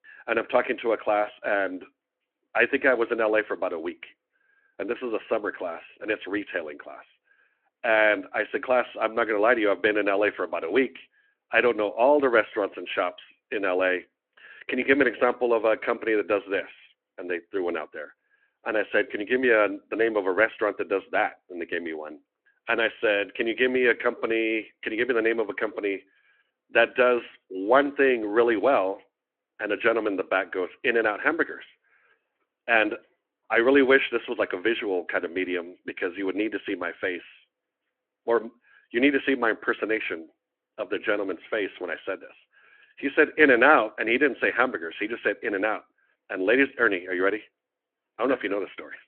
and i'm talking to a class and i think i was in la for about a week and this is a summer class and it's retailing class and I said, class, I'm not going to lie to you. I've been in LA for about a week. I don't know all the restaurants and shops in LA. Can you give me an example of a company that does this? And they threw one out there. And I said, can you give me a, the name of a restaurant that does that? And they gave me one. And I said, can you give me a company? Can you give me the name of a company that does one thing really well? And a gentleman in the back goes, In and Out Hamburgers. And I really wish this was like a visual kind of medium because you would need to see my face or you need to see my impersonation of the gentleman's face when i said this he said in and out and he didn't say hamburgers he just said in and out and ladies ernie are you ready i don't yes, know if you know this story